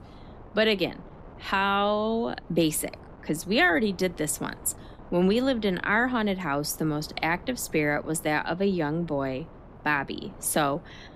but again how basic because we already did this once when we lived in our haunted house the most active spirit was that of a young boy bobby so